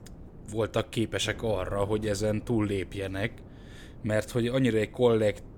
voltak képesek arra, hogy ezen túllépjenek, mert hogy annyira egy